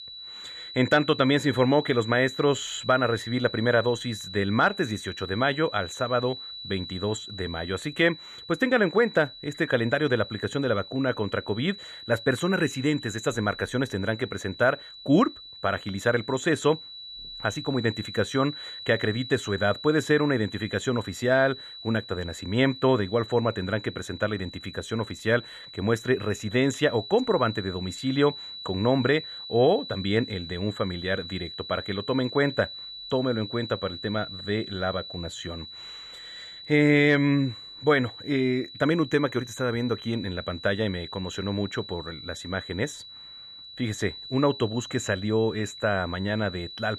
En tanto, también se informó que los maestros van a recibir la primera dosis del martes 18 de mayo al sábado 22 de mayo. Así que, pues tengan en cuenta este calendario de la aplicación de la vacuna contra Covid. Las personas residentes de estas demarcaciones tendrán que presentar CURP para agilizar el proceso así como identificación que acredite su edad. Puede ser una identificación oficial, un acta de nacimiento, de igual forma tendrán que presentar la identificación oficial que muestre residencia o comprobante de domicilio con nombre o también el de un familiar directo. Para que lo tome en cuenta, tómelo en cuenta para el tema de la vacunación. Eh, bueno, eh, también un tema que ahorita estaba viendo aquí en, en la pantalla y me conmocionó mucho por las imágenes. Fíjese, un autobús que salió esta mañana de